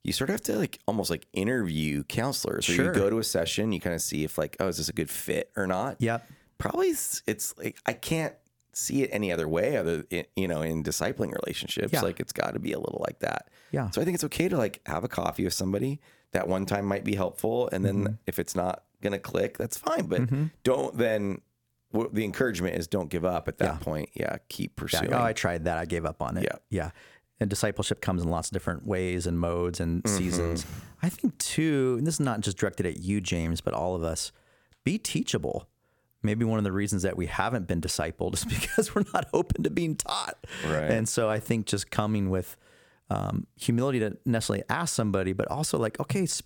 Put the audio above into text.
you sort of have to like almost like interview counselors. Like so sure. you go to a session, you kind of see if like, oh, is this a good fit or not? Yeah. Probably it's, it's like, I can't see it any other way, other, you know, in discipling relationships. Yeah. Like it's got to be a little like that. Yeah. So I think it's okay to like have a coffee with somebody that one time might be helpful. And mm-hmm. then if it's not, Going to click, that's fine. But mm-hmm. don't then, well, the encouragement is don't give up at that yeah. point. Yeah, keep pursuing. Yeah. Oh, I tried that, I gave up on it. Yeah. yeah. And discipleship comes in lots of different ways and modes and mm-hmm. seasons. I think, too, and this is not just directed at you, James, but all of us be teachable. Maybe one of the reasons that we haven't been discipled is because we're not open to being taught. Right. And so I think just coming with. Um, humility to necessarily ask somebody, but also like, okay,